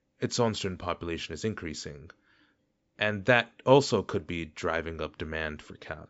its own student population is increasing. And that also could be driving up demand for